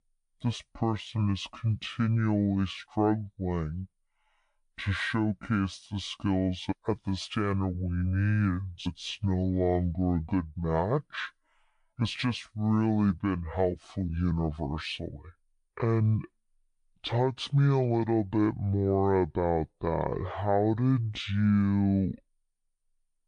this person is continually struggling to showcase the skills at the standard we need. It's no longer a good match. It's just really been helpful universally. And talk to me a little bit more about that. How did you